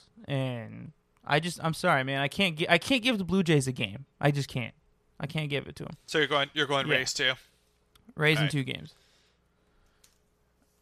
and i just i'm sorry man i can't gi- i can't give the blue jays a game i just can't i can't give it to them so you're going you're going to yeah. race too Raising right. two games.